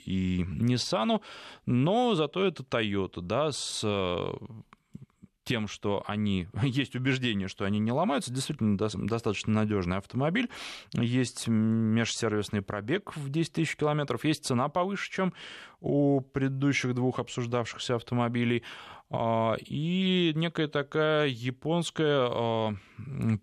и Nissan, но зато это Toyota, да, с тем, что они, есть убеждение, что они не ломаются, действительно достаточно надежный автомобиль, есть межсервисный пробег в 10 тысяч километров, есть цена повыше, чем у предыдущих двух обсуждавшихся автомобилей, и некая такая японская